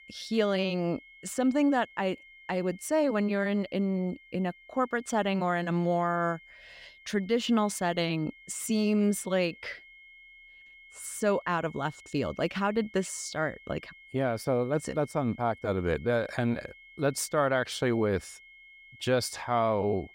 healing something that i I would say when you're in, in in a corporate setting or in a more traditional setting seems like so out of left field. Like how did this start? Like Yeah, so let's let's unpack that a bit. That, and let's start actually with just how